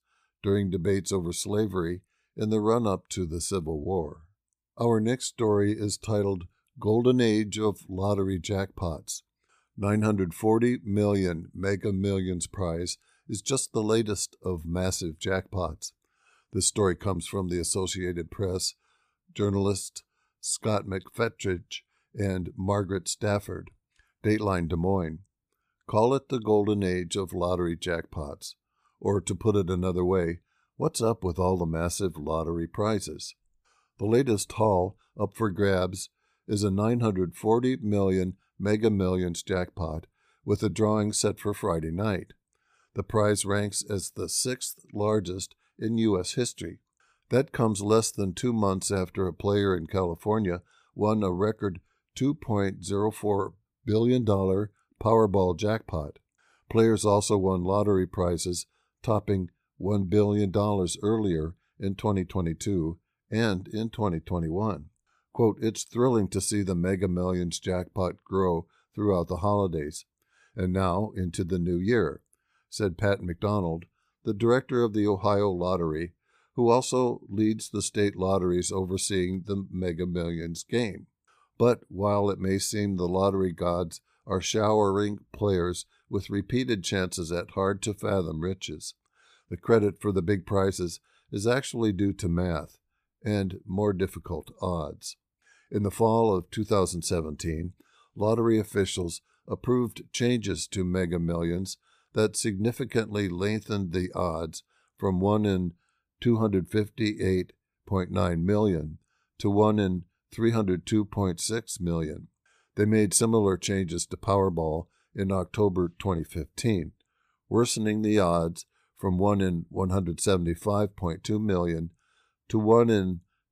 during debates over slavery in the run up to the Civil War. Our next story is titled Golden Age of Lottery Jackpots. 940 million mega millions prize is just the latest of massive jackpots. This story comes from the Associated Press, journalist Scott McFetridge and Margaret Stafford, Dateline Des Moines. Call it the golden age of lottery jackpots. Or to put it another way, what's up with all the massive lottery prizes? The latest haul up for grabs is a 940 million mega millions jackpot with a drawing set for Friday night. The prize ranks as the sixth largest in U.S. history. That comes less than two months after a player in California won a record $2.04 billion. Powerball jackpot. Players also won lottery prizes, topping $1 billion earlier in 2022 and in 2021. Quote, it's thrilling to see the Mega Millions jackpot grow throughout the holidays and now into the new year, said Pat McDonald, the director of the Ohio Lottery, who also leads the state lotteries overseeing the Mega Millions game. But while it may seem the lottery god's are showering players with repeated chances at hard to fathom riches. The credit for the big prizes is actually due to math and more difficult odds. In the fall of 2017, lottery officials approved changes to mega millions that significantly lengthened the odds from 1 in 258.9 million to 1 in 302.6 million. They made similar changes to Powerball in October 2015, worsening the odds from 1 in 175.2 million to 1 in